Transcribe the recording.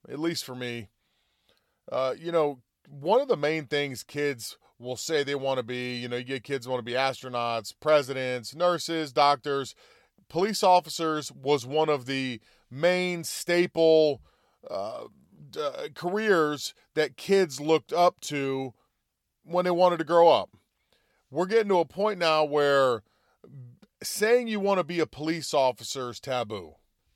at least for me, uh, you know, one of the main things kids will say they want to be, you know, you get kids want to be astronauts, presidents, nurses, doctors, police officers was one of the main staple uh, d- careers that kids looked up to when they wanted to grow up. We're getting to a point now where saying you want to be a police officer is taboo.